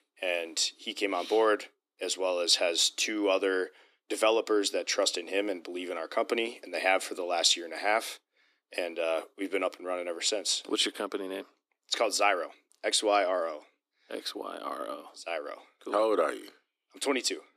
and he came on board, as well as has two other developers that trust in him and believe in our company. And they have for the last year and a half. And uh, we've been up and running ever since. What's your company name? It's called Zyro. XYRO. XYRO. Zyro. Good. How old are you? I'm 22.